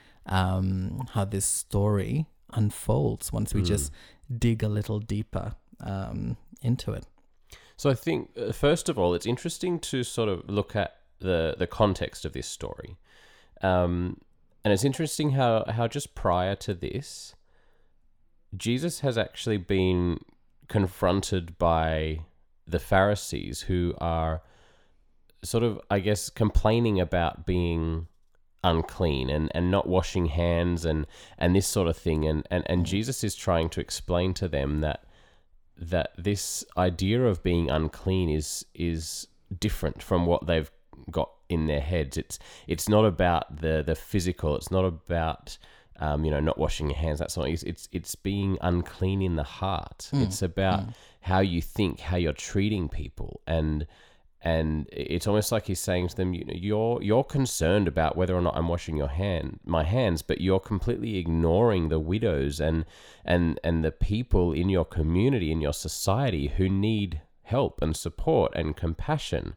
um, how this story unfolds once we mm. just dig a little deeper um, into it. So I think, uh, first of all, it's interesting to sort of look at the, the context of this story. Um, and it's interesting how how just prior to this, Jesus has actually been confronted by the Pharisees who are sort of, I guess, complaining about being unclean and, and not washing hands and and this sort of thing and, and, and Jesus is trying to explain to them that that this idea of being unclean is is different from what they've got in their heads. It's it's not about the the physical, it's not about um, You know, not washing your hands—that's not. Easy. It's it's being unclean in the heart. Mm. It's about mm. how you think, how you're treating people, and and it's almost like he's saying to them, you know, you're you're concerned about whether or not I'm washing your hand, my hands, but you're completely ignoring the widows and and and the people in your community, in your society, who need help and support and compassion,